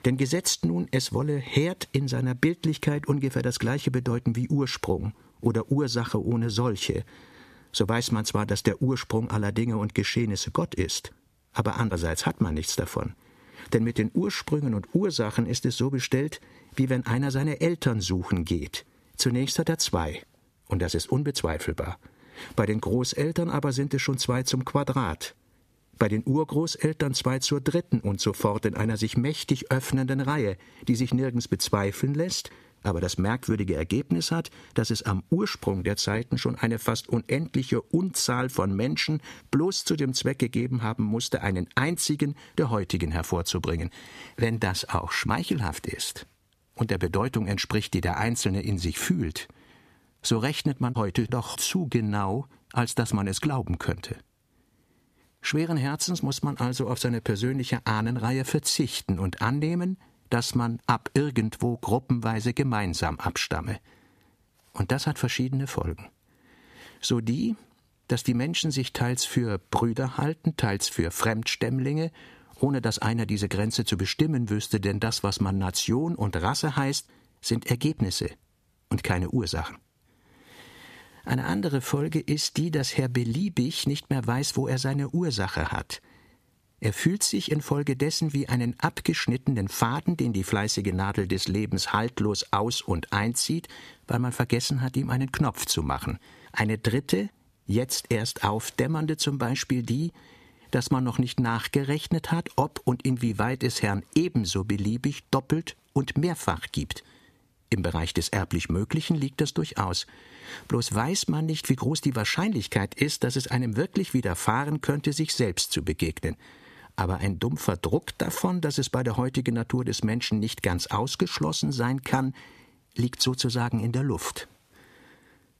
Denn Gesetzt nun es wolle, Herd in seiner Bildlichkeit ungefähr das gleiche bedeuten wie Ursprung oder Ursache ohne solche. So weiß man zwar, dass der Ursprung aller Dinge und Geschehnisse Gott ist, aber andererseits hat man nichts davon. Denn mit den Ursprüngen und Ursachen ist es so bestellt, wie wenn einer seine Eltern suchen geht. Zunächst hat er zwei, und das ist unbezweifelbar. Bei den Großeltern aber sind es schon zwei zum Quadrat bei den Urgroßeltern zwei zur dritten und so fort in einer sich mächtig öffnenden Reihe, die sich nirgends bezweifeln lässt, aber das merkwürdige Ergebnis hat, dass es am Ursprung der Zeiten schon eine fast unendliche Unzahl von Menschen bloß zu dem Zweck gegeben haben musste, einen einzigen der heutigen hervorzubringen. Wenn das auch schmeichelhaft ist und der Bedeutung entspricht, die der Einzelne in sich fühlt, so rechnet man heute doch zu genau, als dass man es glauben könnte. Schweren Herzens muss man also auf seine persönliche Ahnenreihe verzichten und annehmen, dass man ab irgendwo gruppenweise gemeinsam abstamme. Und das hat verschiedene Folgen. So die, dass die Menschen sich teils für Brüder halten, teils für Fremdstämmlinge, ohne dass einer diese Grenze zu bestimmen wüsste, denn das, was man Nation und Rasse heißt, sind Ergebnisse und keine Ursachen. Eine andere Folge ist die, dass Herr beliebig nicht mehr weiß, wo er seine Ursache hat. Er fühlt sich infolgedessen wie einen abgeschnittenen Faden, den die fleißige Nadel des Lebens haltlos aus und einzieht, weil man vergessen hat, ihm einen Knopf zu machen. Eine dritte, jetzt erst aufdämmernde zum Beispiel die, dass man noch nicht nachgerechnet hat, ob und inwieweit es Herrn ebenso beliebig doppelt und mehrfach gibt. Im Bereich des erblich Möglichen liegt das durchaus bloß weiß man nicht wie groß die wahrscheinlichkeit ist daß es einem wirklich widerfahren könnte sich selbst zu begegnen aber ein dumpfer druck davon daß es bei der heutigen natur des menschen nicht ganz ausgeschlossen sein kann liegt sozusagen in der luft